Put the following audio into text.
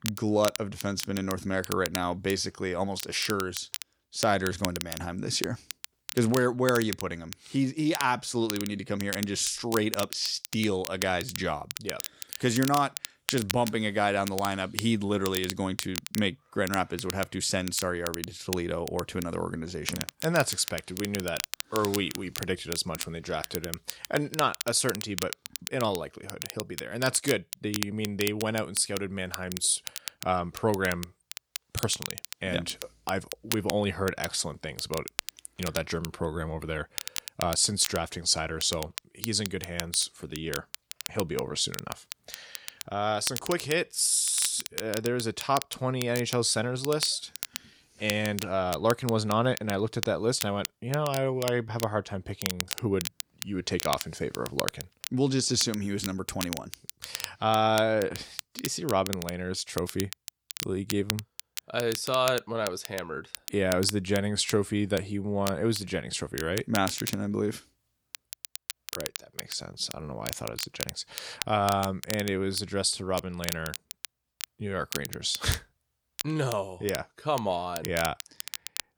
glut of defensemen in north america right now basically almost assures Sider is going to Mannheim this year. Because where, where are you putting him? He's, he absolutely would need to come here and just straight up steal a guy's job. Yeah. Because you're not just bumping a guy down the lineup. He literally is going to make Grand Rapids would have to send Sari RV to Toledo or to another organization. Yep. And that's expected. We knew that, or we, we predicted as much when they drafted him. And not a certainty, but in all likelihood, he'll be there. And that's good. They you mean, they went out and scouted Mannheim's um, program personally. And yeah. I've we've only heard excellent things about you know that German program over there uh, since drafting Sider, so he's in good hands for the year. He'll be over soon enough. Uh, some quick hits: uh, there is a top twenty NHL centers list, and uh, Larkin wasn't on it. And I looked at that list and I went, you know, I, I have a hard time picking who would you would take off in favor of Larkin. We'll just assume he was number twenty-one. Uh, Do you see Robin Lehner's trophy that he gave him? I saw it when I was hammered. Yeah, it was the Jennings Trophy that he won. It was the Jennings Trophy, right? Masterton, I believe. Right, that makes sense. I don't know why I thought it was a Jennings, um, and it was addressed to Robin Laner, New York Rangers. no. Yeah, come on. Yeah,